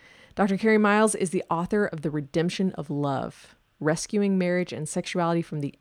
Dr. Carrie Miles is the author of The Redemption of Love, Rescuing Marriage and Sexuality from the